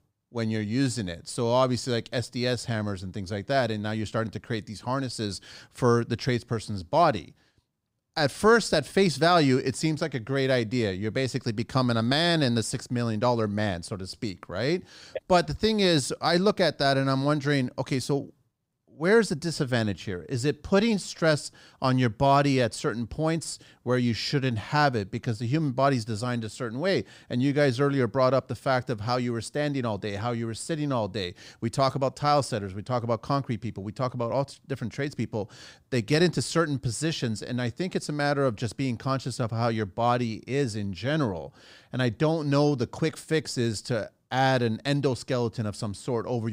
when you're using it. So obviously, like SDS hammers and things like that. And now you're starting to create these harnesses for the tradesperson's body. At first, at face value, it seems like a great idea. You're basically becoming a man and the $6 million man, so to speak, right? Yeah. But the thing is, I look at that and I'm wondering okay, so. Where's the disadvantage here? Is it putting stress on your body at certain points where you shouldn't have it? Because the human body is designed a certain way. And you guys earlier brought up the fact of how you were standing all day, how you were sitting all day. We talk about tile setters, we talk about concrete people, we talk about all different tradespeople. They get into certain positions. And I think it's a matter of just being conscious of how your body is in general. And I don't know the quick fix is to add an endoskeleton of some sort over